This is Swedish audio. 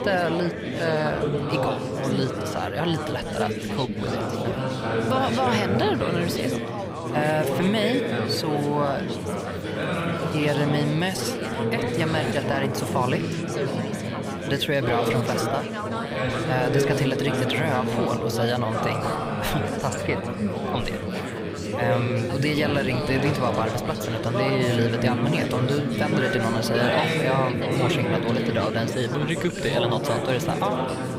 lite igång och lite så här, jag har lite lättare att cope with it nu. Va, vad händer då när du säger sånt? För mig så ger mig mest, ett jag märker att det är inte så farligt. Det tror jag är bra för de flesta. Det ska till ett riktigt rövhål och säga någonting taskigt mm. om det. Och det gäller inte, det är inte bara på arbetsplatsen utan det är ju livet i allmänhet. Om du vänder dig till någon och säger, åh oh, jag mår så himla dåligt idag och den säger "Bör ryck upp dig eller något sånt, då är det såhär, ah,